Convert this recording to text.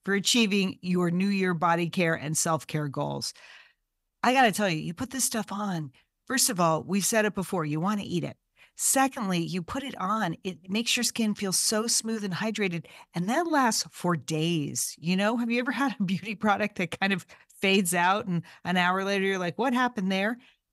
for achieving your new year body care and self-care goals. I got to tell you, you put this stuff on. First of all, we've said it before, you want to eat it. Secondly, you put it on, it makes your skin feel so smooth and hydrated and that lasts for days. You know, have you ever had a beauty product that kind of fades out and an hour later you're like, "What happened there?"